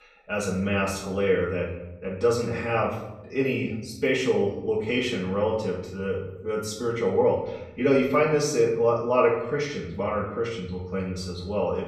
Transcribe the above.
as a mask layer that that doesn't have any spatial location relative to the uh, spiritual world you know you find this at a lot of christians modern christians will claim this as well if